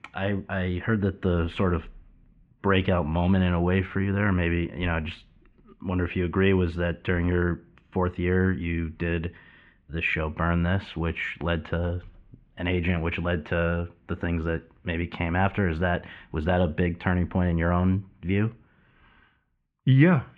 I I heard that the sort of breakout moment in a way for you there, maybe you know. I just wonder if you agree was that during your fourth year you did the show Burn This, which led to an agent, which led to the things that maybe came after is that was that a big turning point in your own view yeah